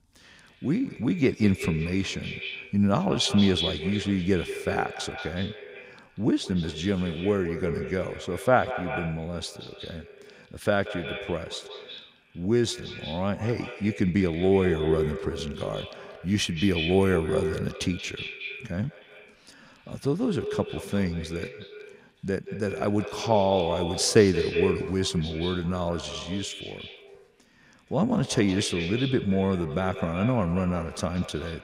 we we get information. You know, knowledge to me is like usually you get a facts okay? Wisdom is generally where you're going to go. So, a fact: you've been molested, okay? A fact: you're depressed. Wisdom, all right? Hey, you can be a lawyer rather than a prison guard. You should be a lawyer rather than a teacher, okay? Uh, so, those are a couple things that. That, that I would call or I would say that a word of wisdom or a word of knowledge is used for. Well, I want to tell you just a little bit more of the background. I know I'm running out of time today.